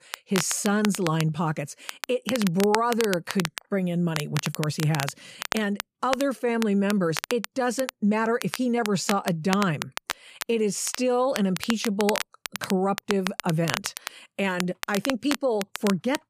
his son's lined pockets. It, his brother could bring in money, which of course he has, and other family members. It doesn't matter if he never saw a dime, it is still an impeachable, corruptive event. And I think people forget